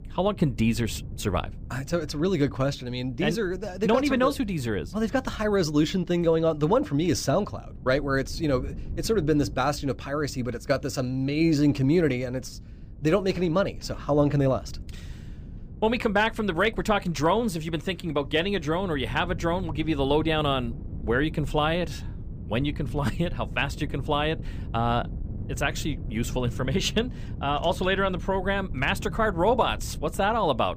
how long can Deezer s- survive? So it's, it's a really good question. I mean, Deezer, they don't even sort of know who Deezer is. Well, they've got the high resolution thing going on. The one for me is SoundCloud, right? Where it's, you know, it's sort of been this bastion of piracy, but it's got this amazing community and it's, they don't make any money. So how long can they last? When we come back from the break, we're talking drones. If you've been thinking about getting a drone or you have a drone, we'll give you the lowdown on where you can fly it, when you can fly it, how fast you can fly it. Uh, it's actually useful information. Uh, also, later on the program, MasterCard robots. What's that all